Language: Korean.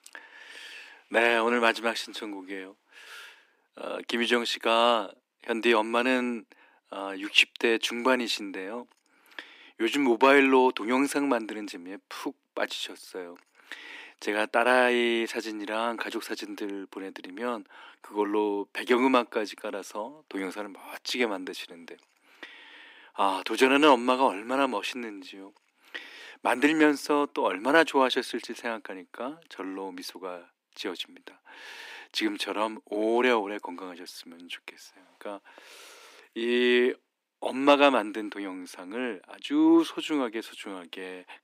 네, 오늘 마지막 신청곡이에요. 어, 김희정 씨가 현디 엄마는 어, 60대 중반이신데요. 요즘 모바일로 동영상 만드는 재미에 푹 빠지셨어요. 제가 딸아이 사진이랑 가족 사진들 보내드리면 그걸로 배경음악까지 깔아서 동영상을 멋지게 만드시는데 아 도전하는 엄마가 얼마나 멋있는지요. 만들면서 또 얼마나 좋아하셨을지 생각하니까 절로 미소가 지어집니다. 지금처럼 오래오래 건강하셨으면 좋겠어요. 그러니까, 이 엄마가 만든 동영상을 아주 소중하게 소중하게